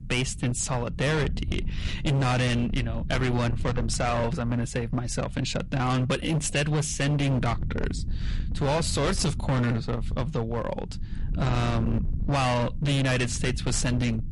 based in solidarity and not in, you know, everyone for themselves. i'm going to save myself and shut down, but instead was sending doctors to all sorts of corners of, of the world um, while the united states was sending